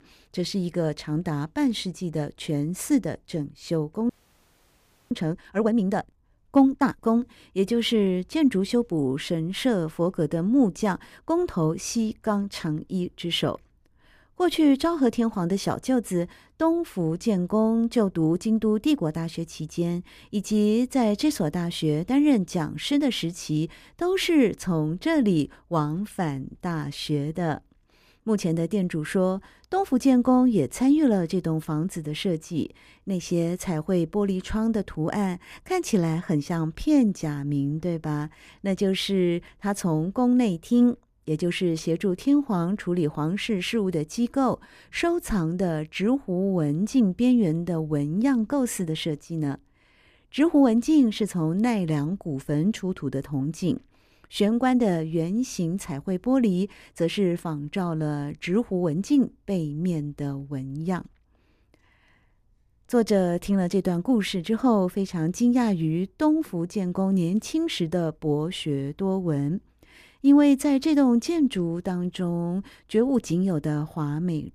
，这是一个长达半世纪的全寺的整修工程而闻名的。宫大宫，也就是建筑修补神社佛阁的木匠工头西冈长一之首，过去昭和天皇的小舅子东福建工就读京都帝国大学期间，以及在这所大学担任讲师的时期，都是从这里往返大学的。目前的店主说，东福建宫也参与了这栋房子的设计。那些彩绘玻璃窗的图案看起来很像片假名，对吧？那就是他从宫内厅，也就是协助天皇处理皇室事务的机构，收藏的直湖文镜边缘的纹样构思的设计呢。直湖文镜是从奈良古坟出土的铜镜。玄关的圆形彩绘玻璃，则是仿照了直湖文镜背面的纹样。作者听了这段故事之后，非常惊讶于东福建宫年轻时的博学多闻，因为在这栋建筑当中绝无仅有的华美